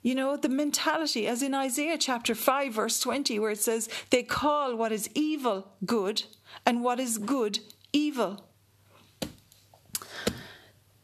you know the mentality as in isaiah chapter 5 verse 20 where it says they call what is evil good and what is good evil